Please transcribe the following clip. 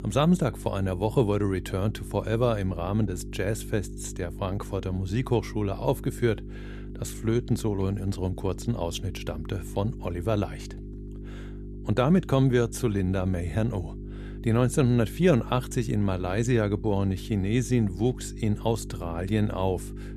Am Samstag vor einer Woche wurde Return to Forever im Rahmen des Jazzfests der Frankfurter Musikhochschule aufgeführt. Das Flötensolo in unserem kurzen Ausschnitt stammte von Oliver Leicht. Und damit kommen wir zu Linda O. Die 1984 in Malaysia geborene Chinesin wuchs in Australien auf.